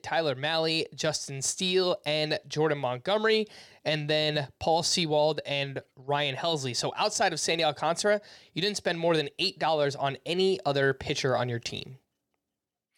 Tyler Malley, Justin Steele, and Jordan Montgomery, and then Paul Sewald and Ryan Helsley. So outside of Sandy Alcantara, you didn't spend more than eight dollars on any other pitcher on your team.